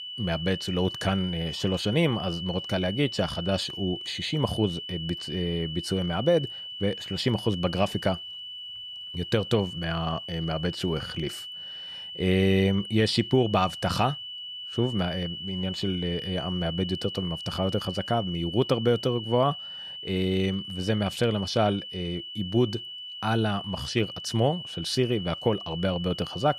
מאבד שלא עודכן שלוש שנים אז מאוד קל להגיד שהחדש הוא 60 אחוז ביצ... ביצועי מאבד ו30 אחוז בגרפיקה. יותר טוב מהמעבד שהוא החליף. יש שיפור באבטחה שוב מעניין של המאבד יותר טוב עם אבטחה יותר חזקה ומהירות הרבה יותר גבוהה. וזה מאפשר למשל עיבוד. על המכשיר עצמו של סירי והכל הרבה הרבה יותר חזק